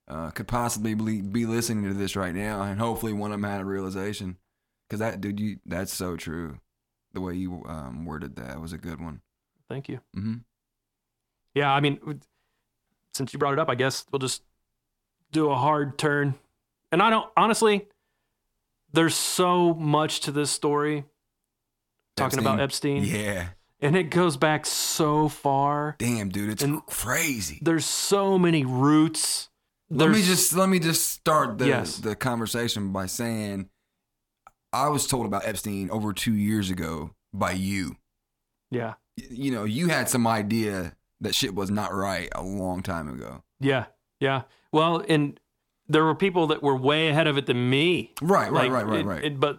could possibly be listening to this right now and hopefully one of them had a realization because that dude you that's so true the way you um, worded that was a good one thank you mm-hmm. yeah i mean since you brought it up i guess we'll just do a hard turn and i don't honestly there's so much to this story epstein. talking about epstein yeah and it goes back so far. Damn, dude, it's and crazy. There's so many roots. There's let me just let me just start the yes. the conversation by saying I was told about Epstein over 2 years ago by you. Yeah. You know, you yeah. had some idea that shit was not right a long time ago. Yeah. Yeah. Well, and there were people that were way ahead of it than me. Right, right, like, right, right, it, right. It, but